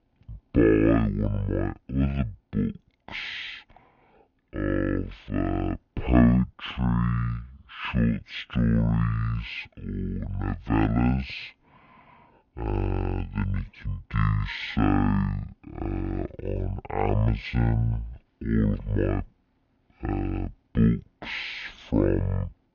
buy one of my other books of uh, poetry, short stories, or novellas, uh, then you can do so uh, on Amazon. All of my uh, books from